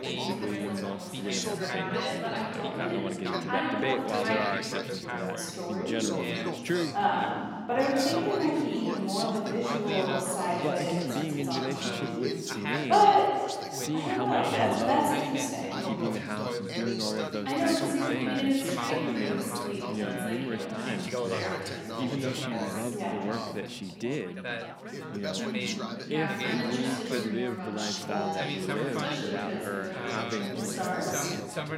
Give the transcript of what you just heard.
basically most women have the same opportunities we do i don't want to get into that debate while there are exceptions to that in general that is true but again being in relationship with Celine seeing how much she loved keeping the house and doing all of those types of things and she had said to me you know numerous times that even though she loved the work that she did you know if we could live the lifestyle that we lived without her having to earn money